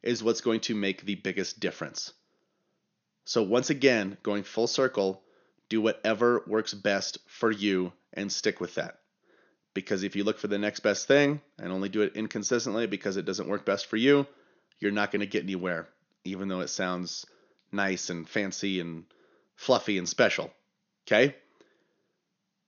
is what's going to make the biggest difference. So, once again, going full circle, do whatever works best for you and stick with that. Because if you look for the next best thing and only do it inconsistently because it doesn't work best for you, you're not going to get anywhere, even though it sounds nice and fancy and fluffy and special. Okay?